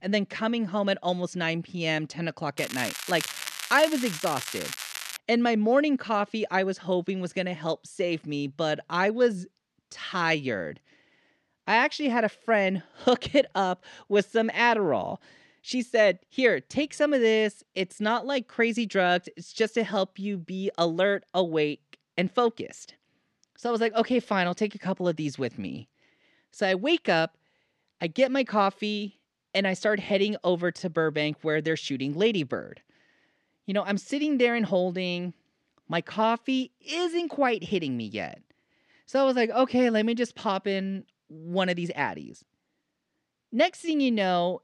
and then coming home at almost 9 p.m., 10 o'clock at night. Like I was exhausted, and my morning coffee I was hoping was going to help save me, but I was tired. I actually had a friend hook it up with some Adderall. She said, Here, take some of this. It's not like crazy drugs, it's just to help you be alert, awake, and focused. So I was like, Okay, fine. I'll take a couple of these with me. So I wake up, I get my coffee, and I start heading over to Burbank where they're shooting Ladybird. You know, I'm sitting there and holding. My coffee isn't quite hitting me yet. So I was like, Okay, let me just pop in. One of these addies. Next thing you know,